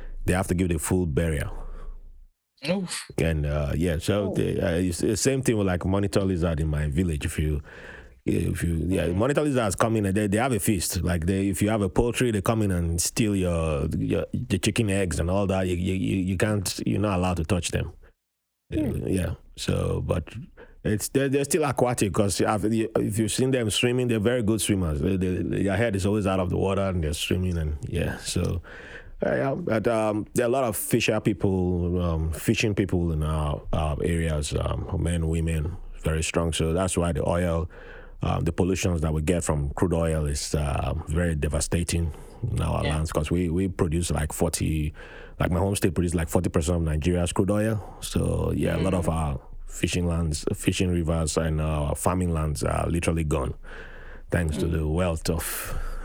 have to give the full barrier. Oof. And, uh, yeah, so oh. they, uh, it's the same thing with like monitor lizard in my village, if you if you yeah monitor lizards come in and they, they have a feast like they if you have a poultry they come in and steal your your the chicken eggs and all that you you you can't you're not allowed to touch them mm. yeah so but it's they're, they're still aquatic because if you've seen them swimming they're very good swimmers your head is always out of the water and they're swimming and yeah so yeah but um there are a lot of fisher people um fishing people in our, our areas um men women very strong so that's why the oil um the pollutions that we get from crude oil is uh very devastating in our yeah. lands because we we produce like forty like my home state produces like forty percent of Nigeria's crude oil, so yeah, mm. a lot of our fishing lands fishing rivers and our farming lands are literally gone thanks mm. to the wealth of